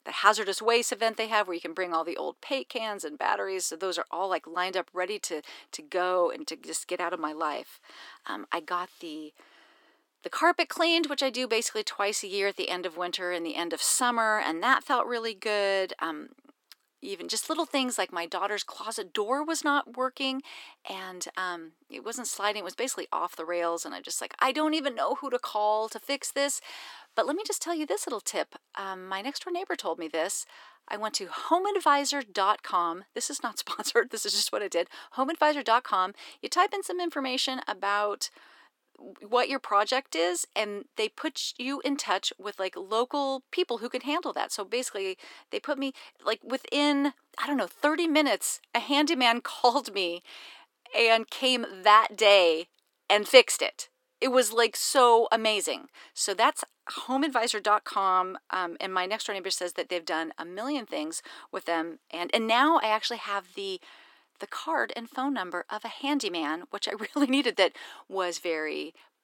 the hazardous waste event they have where you can bring all the old paint cans and batteries. So those are all like lined up, ready to, to go and to just get out of my life. Um, I got the, the carpet cleaned, which I do basically twice a year at the end of winter and the end of summer. And that felt really good. Um, even just little things like my daughter's closet door was not working and um, it wasn't sliding it was basically off the rails and i'm just like i don't even know who to call to fix this but let me just tell you this little tip um, my next door neighbor told me this i went to homeadvisor.com this is not sponsored this is just what i did homeadvisor.com you type in some information about what your project is and they put you in touch with like local people who can handle that. So basically they put me like within I don't know 30 minutes a handyman called me and came that day and fixed it. It was like so amazing. So that's homeadvisor.com um and my next-door neighbor says that they've done a million things with them and and now I actually have the the card and phone number of a handyman, which I really needed, that was very